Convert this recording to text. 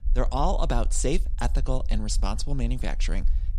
They're all about safe, ethical, and responsible manufacturing.